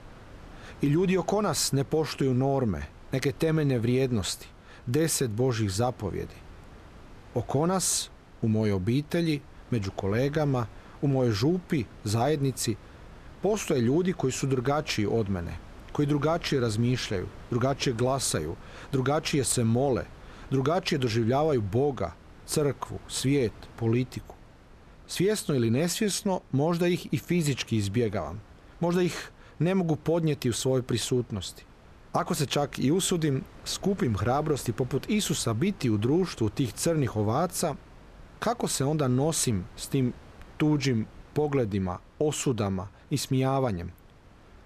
I ljudi oko nas ne poštuju norme, neke temeljne vrijednosti. Deset božih zapovjedi. Oko nas, u mojoj obitelji, među kolegama, u mojoj župi, zajednici, postoje ljudi koji su drugačiji od mene, koji drugačije razmišljaju, drugačije glasaju, drugačije se mole, drugačije doživljavaju Boga, crkvu, svijet, politiku. Svjesno ili nesvjesno, možda ih i fizički izbjegavam. Možda ih ne mogu podnijeti u svojoj prisutnosti. Ako se čak i usudim skupim hrabrosti poput Isusa biti u društvu tih crnih ovaca, kako se onda nosim s tim tuđim pogledima, osudama i smijavanjem?